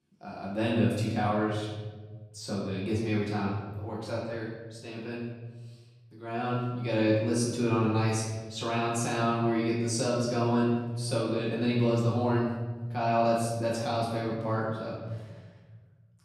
uh, the end of Two Towers, so good, gets me every time. The orcs out there stamping the ground—you got to listen to it on a nice surround sound where you get the subs going, so good. And then he blows the horn, Kyle. That's that's Kyle's favorite part. So